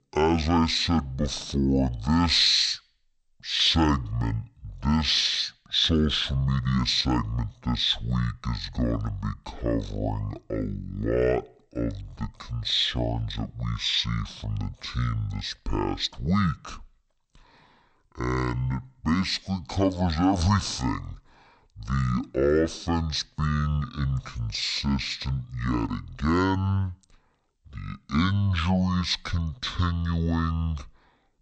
as I said before, this segment, this social media segment this week, is going to be covering a lot of the concerns that we see from the team this past week. And it basically covers everything the offense being inconsistent yet again, the injuries continuing.